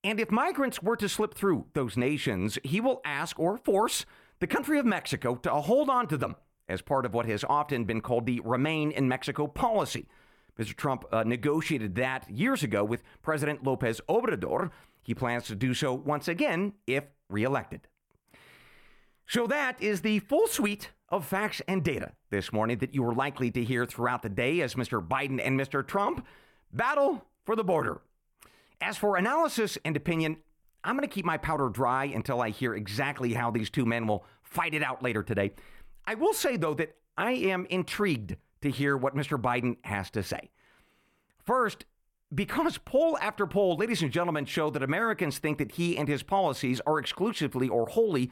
and if migrants were to slip through those nations he will ask or force the country of mexico to hold on to them as part of what has often been called the remain in mexico policy mr trump uh, negotiated that years ago with president lopez obrador he plans to do so once again if reelected so, that is the full suite of facts and data this morning that you were likely to hear throughout the day as Mr. Biden and Mr. Trump battle for the border. As for analysis and opinion, I'm going to keep my powder dry until I hear exactly how these two men will fight it out later today. I will say, though, that I am intrigued to hear what Mr. Biden has to say. First, because poll after poll, ladies and gentlemen, show that Americans think that he and his policies are exclusively or wholly